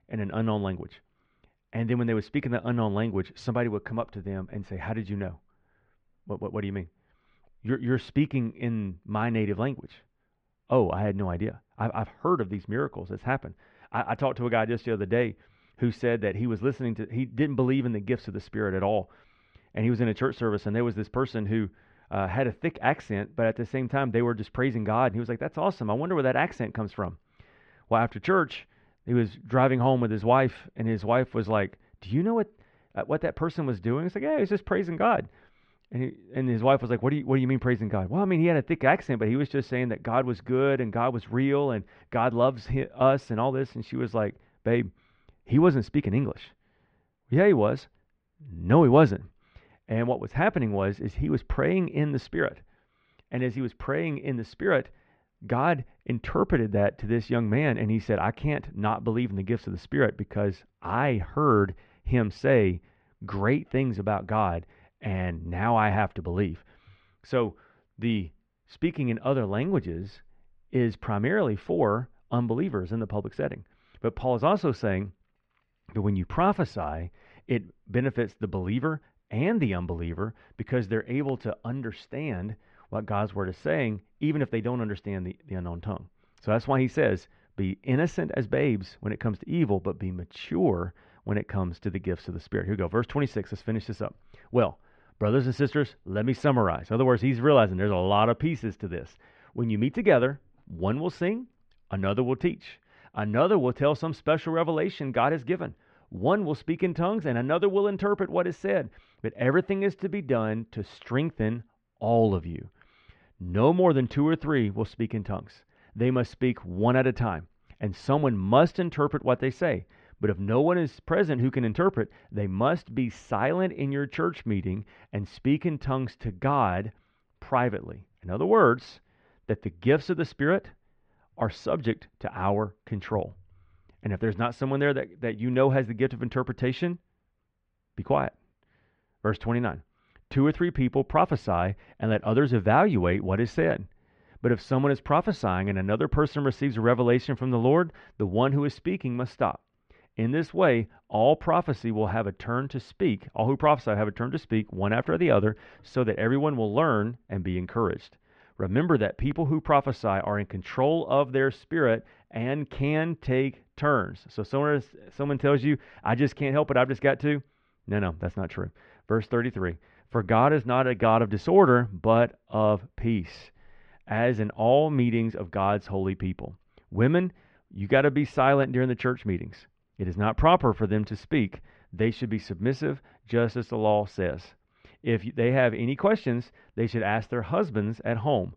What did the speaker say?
in an unknown language. And then when they would speak in the unknown language, somebody would come up to them and say, "How did you know?" What, what, what do you mean? You're, you're speaking in my native language oh, I had no idea. I've heard of these miracles. that's happened. I talked to a guy just the other day who said that he was listening to, he didn't believe in the gifts of the spirit at all. And he was in a church service and there was this person who uh, had a thick accent, but at the same time, they were just praising God. And he was like, that's awesome. I wonder where that accent comes from. Well, after church, he was driving home with his wife and his wife was like, do you know what, what that person was doing? It's like, yeah, he's just praising God. And, he, and his wife was like what do, you, what do you mean praising god well i mean he had a thick accent but he was just saying that god was good and god was real and god loves his, us and all this and she was like babe he wasn't speaking english yeah he was no he wasn't and what was happening was is he was praying in the spirit and as he was praying in the spirit god interpreted that to this young man and he said i can't not believe in the gifts of the spirit because i heard him say great things about god and now I have to believe. So, the speaking in other languages is primarily for unbelievers in the public setting. But Paul is also saying that when you prophesy, it benefits the believer and the unbeliever because they're able to understand what God's word is saying, even if they don't understand the, the unknown tongue. So, that's why he says, be innocent as babes when it comes to evil, but be mature when it comes to the gifts of the Spirit. Here we go, verse 26. Let's finish this up. Well, Brothers and sisters, let me summarize. In other words, he's realizing there's a lot of pieces to this. When you meet together, one will sing, another will teach, another will tell some special revelation God has given, one will speak in tongues, and another will interpret what is said. But everything is to be done to strengthen all of you. No more than two or three will speak in tongues, they must speak one at a time. And someone must interpret what they say. But if no one is present who can interpret, they must be silent in your church meeting and speak in tongues to God privately. In other words, that the gifts of the Spirit are subject to our control. And if there's not someone there that, that you know has the gift of interpretation, be quiet. Verse 29, two or three people prophesy and let others evaluate what is said. But if someone is prophesying and another person receives a revelation from the Lord, the one who is speaking must stop. In this way, all prophecy will have a turn to speak. All who prophesy have a turn to speak, one after the other, so that everyone will learn and be encouraged. Remember that people who prophesy are in control of their spirit and can take turns. So, someone tells you, I just can't help it, I've just got to? No, no, that's not true. Verse 33 For God is not a God of disorder, but of peace. As in all meetings of God's holy people. Women, you gotta be silent during the church meetings. It is not proper for them to speak. They should be submissive, just as the law says. If they have any questions, they should ask their husbands at home,